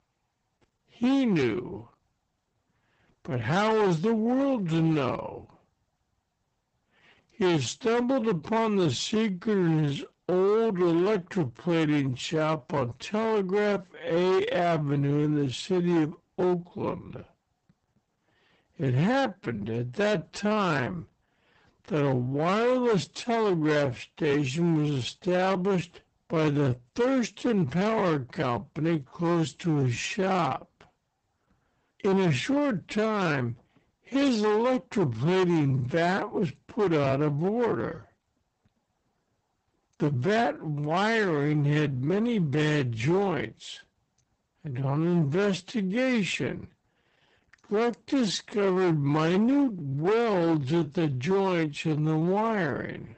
he knew but how was the world to know he had stumbled upon the secret in his old electroplating shop on telegraph a avenue in the city of oakland it happened at that time that a wireless telegraph station was established by the thurston power company close to his shop in a short time his electroplating vat was put out of order. The vat wiring had many bad joints, and on investigation, Gluck discovered minute welds at the joints in the wiring.